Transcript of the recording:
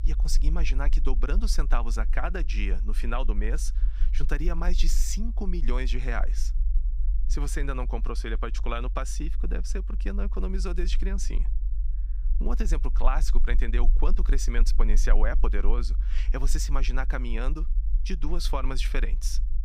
Ia conseguir imaginar que dobrando centavos a cada dia, no final do mês, juntaria mais de 5 milhões de reais. Se você ainda não comprou selha particular no Pacífico, deve ser porque não economizou desde criancinha. Um outro exemplo clássico para entender o quanto o crescimento exponencial é poderoso é você se imaginar caminhando de duas formas diferentes.